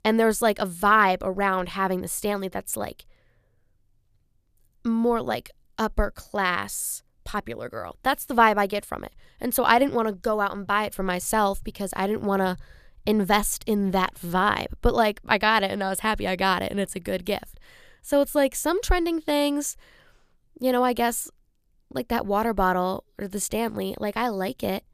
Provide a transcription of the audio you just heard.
And there's like a vibe around having the Stanley that's like more like upper class. Popular girl. That's the vibe I get from it. And so I didn't want to go out and buy it for myself because I didn't want to invest in that vibe. But like, I got it and I was happy I got it and it's a good gift. So it's like some trending things, you know, I guess like that water bottle or the Stanley, like I like it.